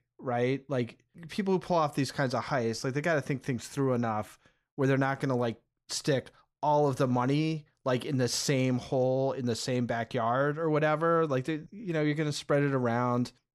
Right. Like people who pull off these kinds of heists, like they got to think things through enough where they're not going to like stick all of the money like in the same hole in the same backyard or whatever. Like, they, you know, you're going to spread it around,